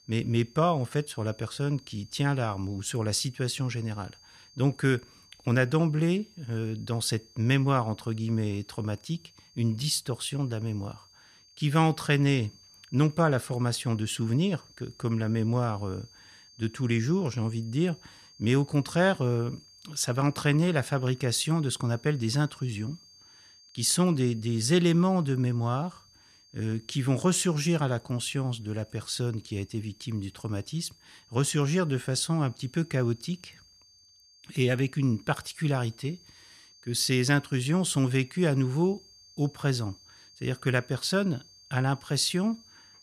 Mais mais pas, en fait, sur la personne qui tient l'arme ou sur la situation générale. Donc, euh, on a d'emblée, dans cette mémoire, entre guillemets, traumatique, une distorsion de la mémoire qui va entraîner non pas la formation de souvenirs, que, comme la mémoire euh, de tous les jours, j'ai envie de dire, mais au contraire, euh, ça va entraîner la fabrication de ce qu'on appelle des intrusions, qui sont des, des éléments de mémoire euh, qui vont ressurgir à la conscience de la personne qui a été victime du traumatisme, ressurgir de façon un petit peu chaotique et avec une particularité que ces intrusions sont vécues à nouveau au présent. C'est-à-dire que la personne a l'impression,